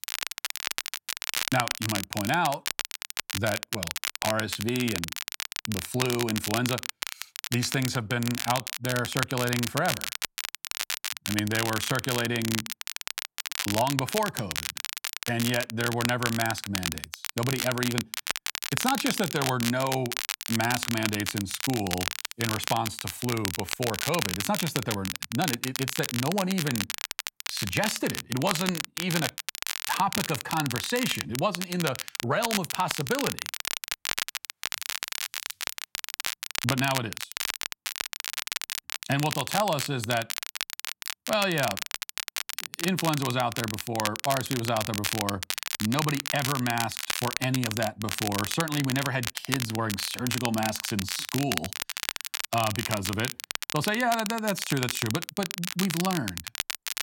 Now, you might point out that, well, RSV and the flu, influenza, these things have been out there circulating forever. I mean, they were circulating long before COVID, and yet there were never mask mandates. Nobody ever even it's not just that there were no mask mandates in school in response to flu before COVID. It's not just that there were none. It's that no one even suggested it. It wasn't even a topic of conversation, it wasn't in the realm of possibility. But now it is. And what they'll tell us is that, well, yeah, influenza was out there before, RSV was out there before nobody ever masked for any of that before certainly we never had kids wearing surgical masks in school uh, because of it they'll say yeah that, that, that's true that's true but but we've learned